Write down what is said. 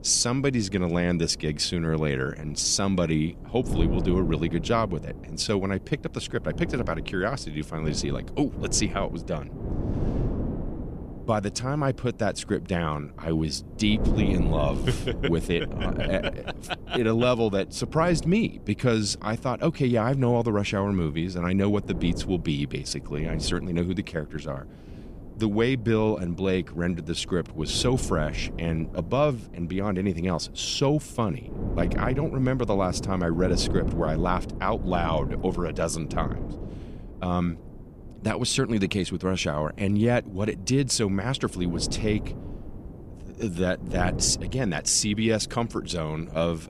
somebody's going to land this gig sooner or later and somebody hopefully will do a really good job with it and so when i picked up the script i picked it up out of curiosity to finally see like oh let's see how it was done by the time I put that script down, I was deeply in love with it at a level that surprised me because I thought, okay, yeah, I know all the Rush Hour movies and I know what the beats will be, basically. I certainly know who the characters are. The way Bill and Blake rendered the script was so fresh and above and beyond anything else, so funny. Like, I don't remember the last time I read a script where I laughed out loud over a dozen times. Um, that was certainly the case with rush hour and yet what it did so masterfully was take th- that, that again that cbs comfort zone of